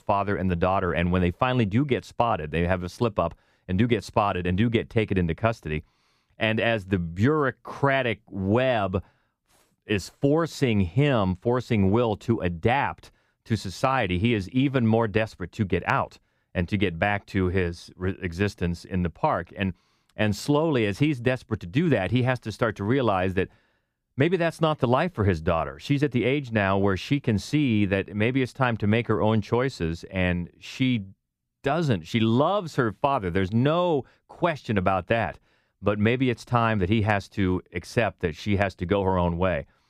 father and the daughter. And when they finally do get spotted, they have a slip up and do get spotted and do get taken into custody. And as the bureaucratic web is forcing him, forcing Will to adapt to society, he is even more desperate to get out and to get back to his re- existence in the park. And and slowly, as he's desperate to do that, he has to start to realize that maybe that's not the life for his daughter. She's at the age now where she can see that maybe it's time to make her own choices, and she doesn't. She loves her father. There's no question about that. But maybe it's time that he has to accept that she has to go her own way.